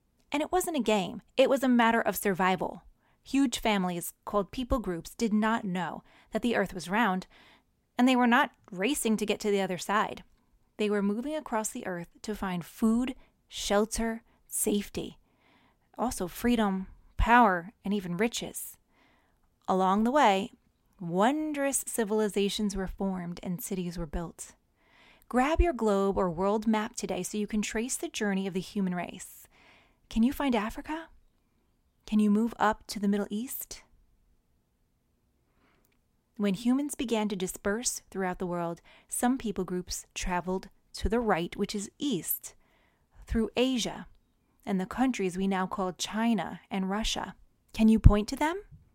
And it wasn't a game, it was a matter of survival. Huge families called people groups did not know that the Earth was round, and they were not racing to get to the other side. They were moving across the earth to find food, shelter, safety, also freedom, power, and even riches. Along the way, wondrous civilizations were formed and cities were built. Grab your globe or world map today so you can trace the journey of the human race. Can you find Africa? Can you move up to the Middle East? When humans began to disperse throughout the world, some people groups traveled to the right, which is east, through Asia and the countries we now call China and Russia. Can you point to them?